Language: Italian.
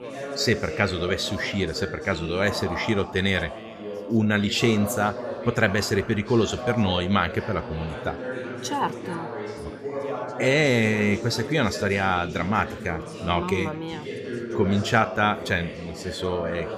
se per caso dovesse uscire, se per caso dovesse riuscire a ottenere una licenza, potrebbe essere pericoloso per noi, ma anche per la comunità, certo. No. e questa qui è una storia drammatica no? Mamma mia. che mia. cominciata cioè nel senso è,